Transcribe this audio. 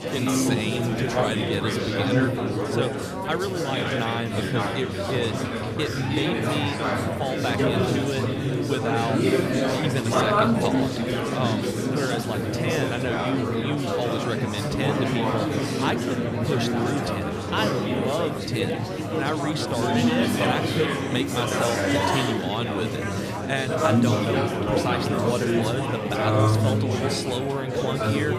insane to try to get as a beginner so i really liked 9 because it it it made me fall back into it without even a second thought um whereas like 10 i know you you always recommend 10 to people i couldn't push through 10 i love 10 and i restarted it and i couldn't make myself continue on with it and i don't know precisely what it was the battles felt a little slower and clunkier